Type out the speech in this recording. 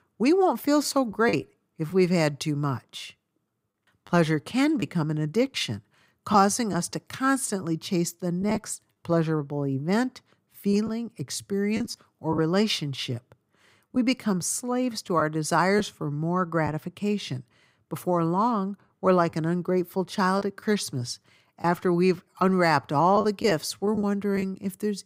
we won't feel so great if we've had too much. Pleasure can become an addiction, causing us to constantly chase the next pleasurable event, feeling, experience, or relationship. We become slaves to our desires for more gratification. Before long, we're like an ungrateful child at Christmas. After we've unwrapped all the gifts, we're wondering if there's